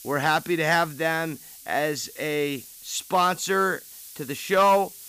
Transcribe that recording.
We're happy to have them as a sponsor to the show,